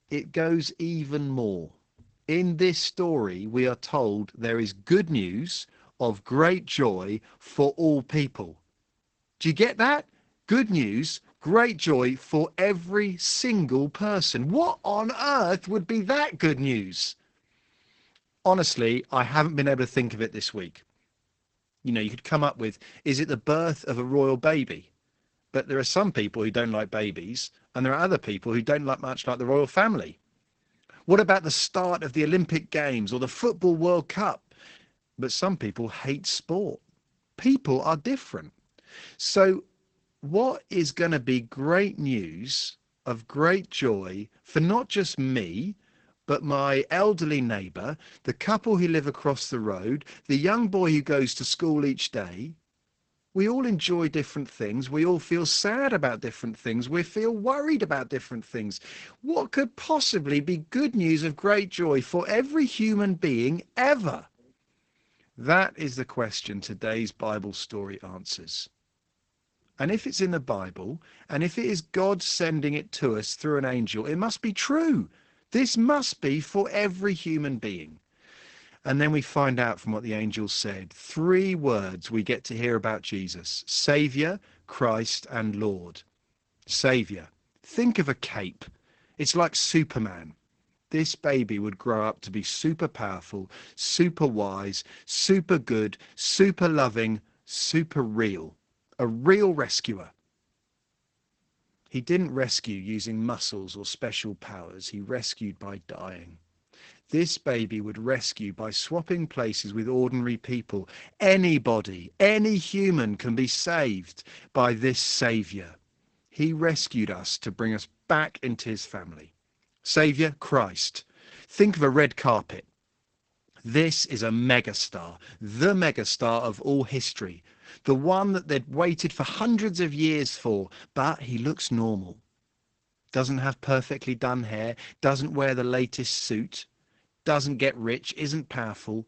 it goes even more. In this story, we are told there is good news of great joy for all people. Do you get that? Good news, great joy for every single person. What on earth would be that good news? Honestly, I haven't been able to think of it this week you know you could come up with is it the birth of a royal baby but there are some people who don't like babies and there are other people who don't like much like the royal family what about the start of the olympic games or the football world cup but some people hate sport people are different so what is going to be great news of great joy for not just me but my elderly neighbour, the couple who live across the road, the young boy who goes to school each day. We all enjoy different things. We all feel sad about different things. We feel worried about different things. What could possibly be good news of great joy for every human being ever? That is the question today's Bible story answers. And if it's in the Bible, and if it is God sending it to us through an angel, it must be true. This must be for every human being. And then we find out from what the angels said, three words we get to hear about Jesus, savior, Christ and lord. Savior. Think of a cape, it's like Superman. This baby would grow up to be super powerful, super wise, super good, super loving, super real, a real rescuer. He didn't rescue using muscles or special powers. He rescued by dying. This baby would rescue by swapping places with ordinary people. Anybody, any human can be saved by this Saviour. He rescued us to bring us back into his family. Saviour, Christ. Think of a red carpet. This is a megastar, the megastar of all history. The one that they'd waited for hundreds of years for, but he looks normal. Doesn't have perfectly done hair, doesn't wear the latest suit, doesn't get rich, isn't powerful,